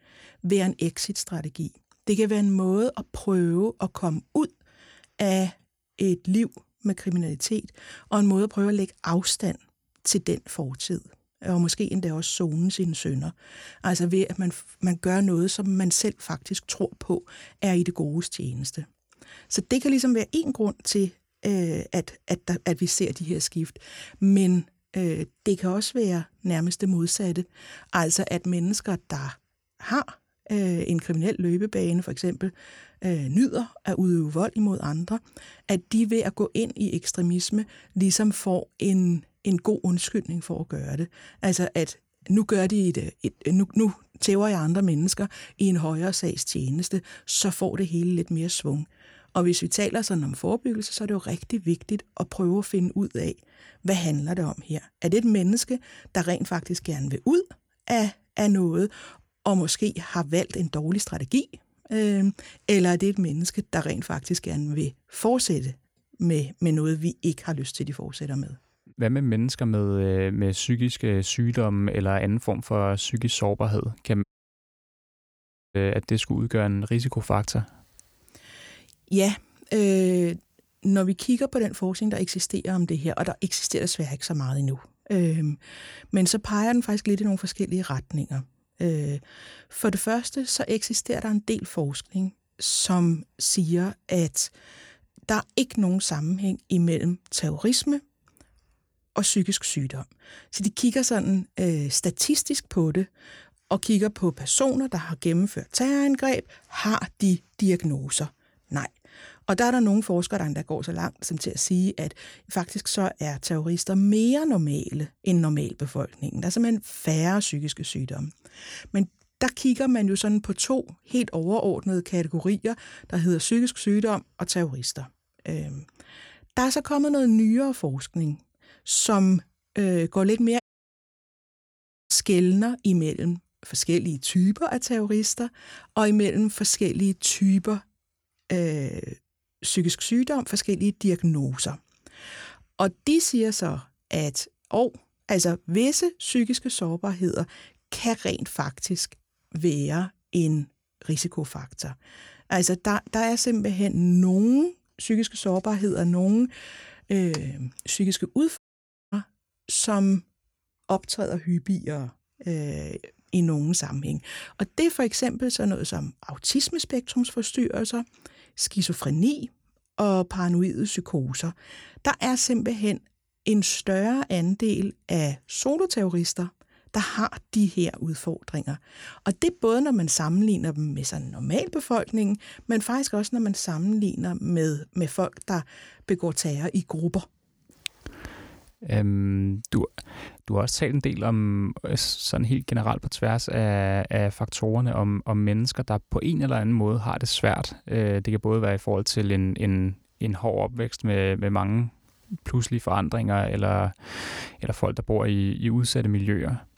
være en exit-strategi. Det kan være en måde at prøve at komme ud af et liv med kriminalitet, og en måde at prøve at lægge afstand til den fortid, og måske endda også zone sine sønder, Altså ved at man gør noget, som man selv faktisk tror på er i det gode tjeneste. Så det kan ligesom være en grund til, øh, at, at, at vi ser de her skift, men øh, det kan også være nærmest det modsatte, altså at mennesker, der har øh, en kriminel løbebane, for eksempel, øh, nyder at udøve vold imod andre, at de ved at gå ind i ekstremisme, ligesom får en, en god undskyldning for at gøre det, altså at nu, gør de et, et, et, nu, nu tæver jeg andre mennesker i en højere sags så får det hele lidt mere svung. Og hvis vi taler sådan om forebyggelse, så er det jo rigtig vigtigt at prøve at finde ud af, hvad handler det om her? Er det et menneske, der rent faktisk gerne vil ud af, af noget, og måske har valgt en dårlig strategi? Eller er det et menneske, der rent faktisk gerne vil fortsætte med, med noget, vi ikke har lyst til, at de fortsætter med? Hvad med mennesker med, med psykisk sygdom eller anden form for psykisk sårbarhed? Kan, at det skulle udgøre en risikofaktor? Ja, øh, når vi kigger på den forskning, der eksisterer om det her, og der eksisterer desværre ikke så meget endnu, øh, men så peger den faktisk lidt i nogle forskellige retninger. Øh, for det første, så eksisterer der en del forskning, som siger, at der er ikke nogen sammenhæng imellem terrorisme og psykisk sygdom. Så de kigger sådan, øh, statistisk på det og kigger på personer, der har gennemført terrorangreb, har de diagnoser. Nej, og der er der nogle forskere, der går så langt som til at sige, at faktisk så er terrorister mere normale end normalbefolkningen. Der er simpelthen færre psykiske sygdomme. Men der kigger man jo sådan på to helt overordnede kategorier, der hedder psykisk sygdom og terrorister. Der er så kommet noget nyere forskning, som går lidt mere skældner imellem forskellige typer af terrorister og imellem forskellige typer. Øh, psykisk sygdom, forskellige diagnoser. Og de siger så, at oh, altså visse psykiske sårbarheder kan rent faktisk være en risikofaktor. Altså, der, der er simpelthen nogle psykiske sårbarheder, nogle øh, psykiske udfordringer, som optræder hyppigere øh, i nogen sammenhæng. Og det er for eksempel sådan noget som autismespektrumsforstyrrelser skizofreni og paranoide psykoser, der er simpelthen en større andel af soloterrorister, der har de her udfordringer, og det både når man sammenligner dem med sådan en normal men faktisk også når man sammenligner med med folk, der begår terror i grupper. Øhm, du, du har også talt en del om, sådan helt generelt på tværs af, af faktorerne, om, om mennesker, der på en eller anden måde har det svært. Øh, det kan både være i forhold til en, en, en hård opvækst med, med mange pludselige forandringer, eller eller folk, der bor i, i udsatte miljøer.